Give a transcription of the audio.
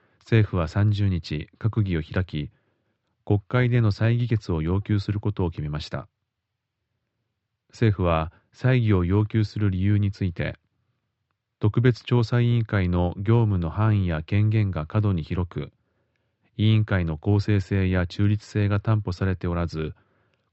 、政府は30日、閣議を開き、国会での再議決を要求することを決めました。政府は、再議を要求する理由について、特別調査委員会の業務の範囲や権限が過度に広く、委員会の公正性や中立性が担保されておらず、